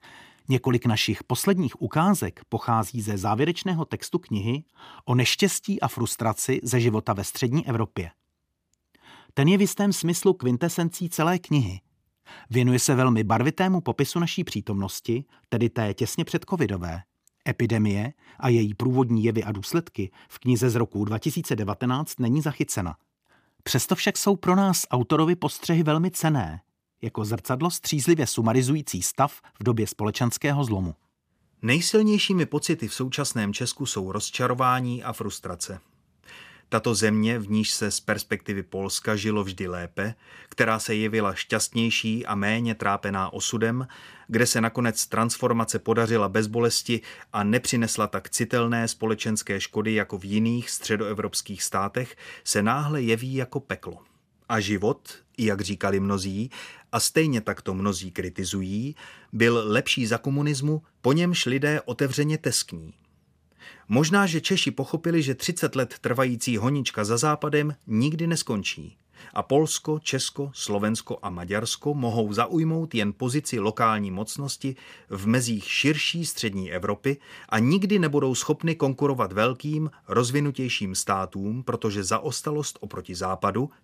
Několik našich posledních ukázek pochází ze závěrečného textu knihy o neštěstí a frustraci ze života ve střední Evropě. Ten je v jistém smyslu kvintesencí celé knihy. Věnuje se velmi barvitému popisu naší přítomnosti, tedy té těsně předkovidové, epidemie a její průvodní jevy a důsledky v knize z roku 2019 není zachycena. Přesto však jsou pro nás autorovi postřehy velmi cené, jako zrcadlo střízlivě sumarizující stav v době společenského zlomu. Nejsilnějšími pocity v současném Česku jsou rozčarování a frustrace. Tato země v níž se z perspektivy Polska žilo vždy lépe, která se jevila šťastnější a méně trápená osudem, kde se nakonec transformace podařila bez bolesti a nepřinesla tak citelné společenské škody jako v jiných středoevropských státech, se náhle jeví jako peklo. A život, jak říkali mnozí, a stejně tak to mnozí kritizují, byl lepší za komunismu, po němž lidé otevřeně teskní. Možná, že Češi pochopili, že 30 let trvající honička za západem nikdy neskončí a Polsko, Česko, Slovensko a Maďarsko mohou zaujmout jen pozici lokální mocnosti v mezích širší střední Evropy a nikdy nebudou schopny konkurovat velkým, rozvinutějším státům, protože zaostalost oproti západu,